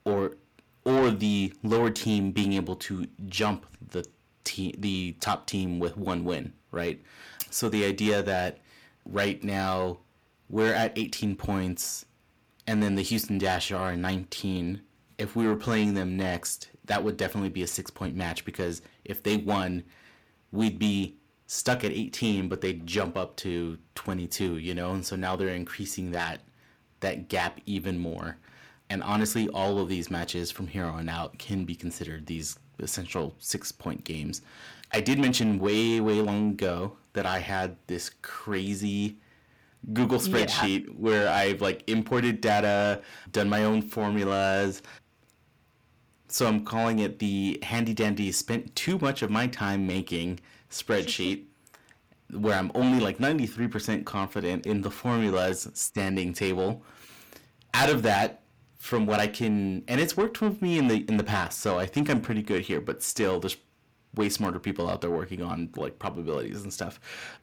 or or the lower team being able to jump the te- the top team with one win right so the idea that right now we're at 18 points and then the Houston Dash are at 19 if we were playing them next that would definitely be a six point match because if they won we'd be stuck at 18 but they'd jump up to 22 you know and so now they're increasing that that gap even more and honestly all of these matches from here on out can be considered these essential six point games i did mention way way long ago that i had this crazy google spreadsheet yeah. where i've like imported data done my own formulas so i'm calling it the handy dandy spent too much of my time making spreadsheet where i'm only like 93% confident in the formulas standing table out of that from what i can and it's worked with me in the in the past so i think i'm pretty good here but still there's way smarter people out there working on like probabilities and stuff